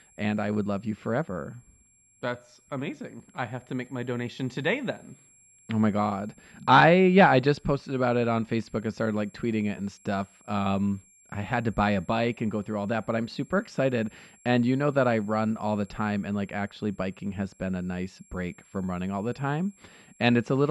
And I would love you forever. That's amazing. I have to make my donation today, then. Oh my God. I, yeah, I just posted about it on Facebook and started like tweeting it and stuff. Um, I had to buy a bike and go through all that, but I'm super excited. And you know that I run all the time, and like actually, biking has been a nice break from running all the time. And it's a